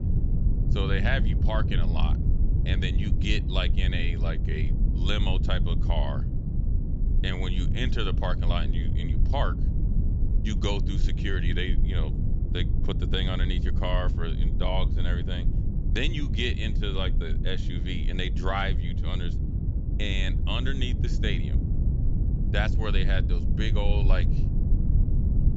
so they have you parking a lot and then you get like in a like a limo type of car and when you enter the parking lot and you and you park you go through security they you know they put the thing underneath your car for and dogs and everything then you get into like the suv and they drive you to under and underneath the stadium that's where they had those big old like